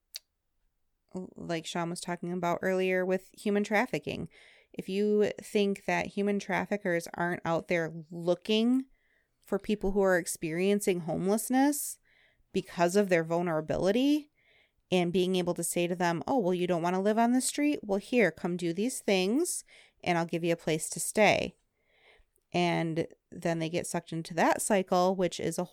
like Sean was talking about earlier with human trafficking. If you think that human traffickers aren't out there looking for people who are experiencing homelessness because of their vulnerability and being able to say to them, oh, well, you don't want to live on the street? Well, here, come do these things and I'll give you a place to stay. And then they get sucked into that cycle, which is a